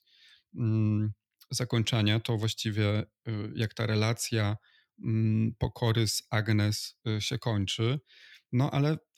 zakończenie, to właściwie jak ta relacja pokory z Agnes się kończy. No ale